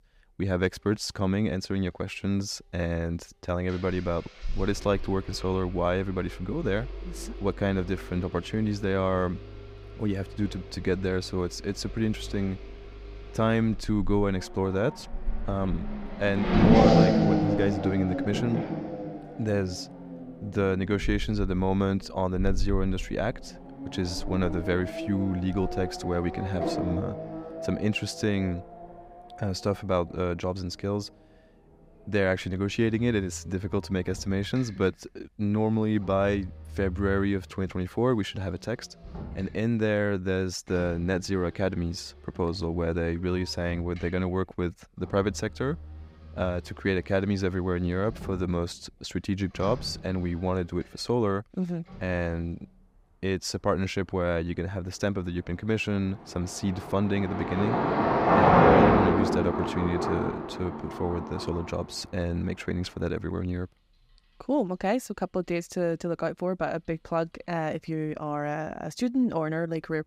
we have experts coming, answering your questions and telling everybody about what it's like to work in solar, why everybody should go there, mm-hmm. what kind of different opportunities there are, what you have to do to, to get there. So it's, it's a pretty interesting time to go and explore that. Um, and more like what these guys are doing in the commission. There's the negotiations at the moment on the Net Zero Industry Act, mm-hmm. which is one of the very few legal texts where we can have some uh, some interesting uh, stuff about uh, jobs and skills. They're actually negotiating it, it's difficult to make estimations. But normally by February of 2024, we should have a text, mm-hmm. and in there there's the Net Zero Academies proposal mm-hmm. where they really saying what well, they're going to work with the private sector uh, to create academies everywhere in Europe for the most strategic jobs, and we want to do it for solar. Mm-hmm. And it's a partnership where you're going to have the stamp of the European Commission, some seed funding at the beginning, and we really want to use that opportunity to, to put forward the solar jobs and make trainings for that everywhere in Europe. Cool. Okay. So a couple of days to, to look out for, but a big plug uh, if you are a, a student or an early career